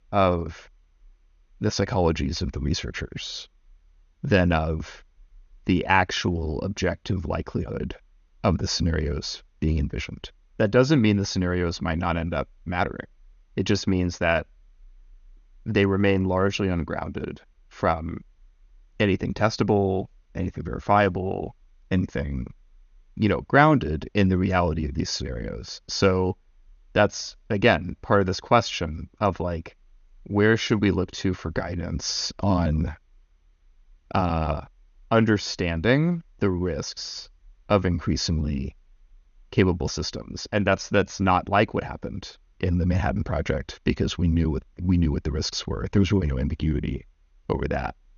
of the psychologies of the researchers than of the actual objective likelihood of the scenarios being envisioned. That doesn't mean the scenarios might not end up mattering, it just means that. They remain largely ungrounded from anything testable, anything verifiable, anything you know grounded in the reality of these scenarios. So that's again part of this question of like where should we look to for guidance on uh, understanding the risks of increasingly capable systems, and that's that's not like what happened. In the Manhattan Project, because we knew, what, we knew what the risks were. There was really no ambiguity over that.